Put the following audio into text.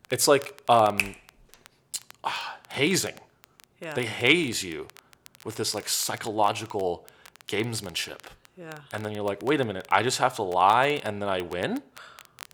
it's like um, ah, hazing. Yeah. They haze you with this like psychological gamesmanship, yeah. and then you're like, "Wait a minute! I just have to lie, and then I win,